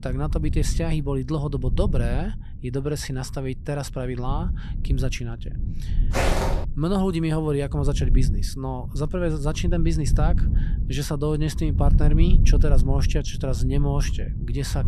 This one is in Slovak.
tak na to by tie vzťahy boli dlhodobo dobré, je dobré si nastaviť teraz pravidlá, kým začínate. Mnoho ľudí mi hovorí, ako ma začať biznis. No za prvé začne ten biznis tak, že sa dovodne s tými partnermi, čo teraz môžete a čo teraz nemôžete. Kde sa